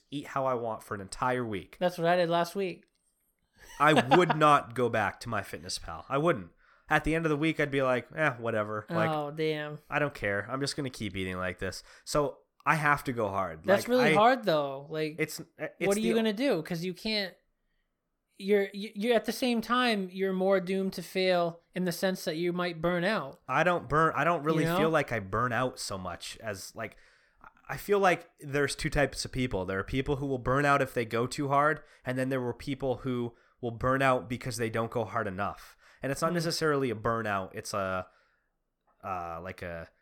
eat how I want for an entire week. That's what I did last week. I would not go back to my fitness pal. I wouldn't. At the end of the week, I'd be like, eh, whatever. Like, oh, damn. I don't care. I'm just going to keep eating like this. So, I have to go hard that's like, really I, hard though like it's, it's what are you al- gonna do because you can't you're, you're you're at the same time you're more doomed to fail in the sense that you might burn out I don't burn I don't really you know? feel like I burn out so much as like I feel like there's two types of people there are people who will burn out if they go too hard and then there were people who will burn out because they don't go hard enough and it's not mm-hmm. necessarily a burnout it's a uh like a